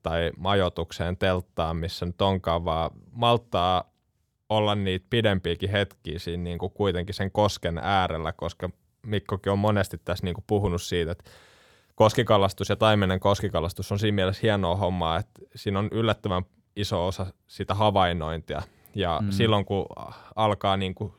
tai majoitukseen telttaa, missä nyt onkaan vaan malttaa olla niitä pidempiäkin hetkiä siinä niin kuin kuitenkin sen kosken äärellä, koska mikkokin on monesti tässä niin kuin puhunut siitä, että koskikalastus ja taimenen koskikalastus on siinä mielessä hieno homma, että siinä on yllättävän iso osa sitä havainnointia ja mm. silloin kun alkaa niin kuin,